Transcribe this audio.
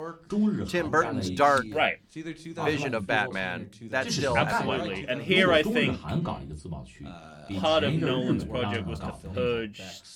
Tim Burton's dark right vision of Batman, that's still absolutely. And here I think. Part of Nolan's project was to purge